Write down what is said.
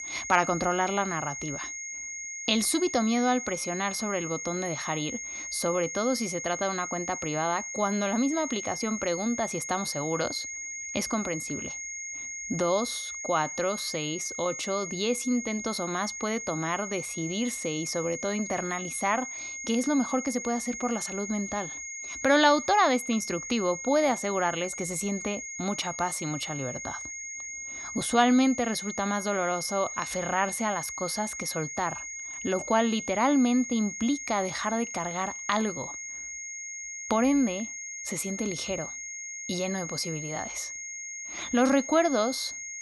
para controlar la narrativa. El súbito miedo al presionar sobre el botón de dejar ir, sobre todo si se trata de una cuenta privada, cuando la misma aplicación pregunta si estamos seguros, es comprensible. Dos, cuatro, seis, ocho, diez intentos o más puede tomar decidirse y sobre todo internalizar qué es lo mejor que se puede hacer por la salud mental. Pero la autora de este instructivo puede asegurarles que se siente mucha paz y mucha libertad. Usualmente resulta más doloroso aferrarse a las cosas que soltar, lo cual literalmente implica dejar de cargar algo. Por ende, se siente ligero y lleno de posibilidades. Los recuerdos